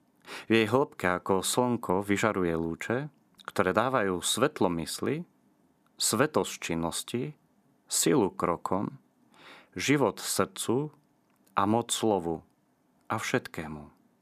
V jej hĺbke ako slnko vyžaruje lúče, ktoré dávajú svetlo mysli, svetosť činnosti, silu krokom, život srdcu a moc slovu a všetkému.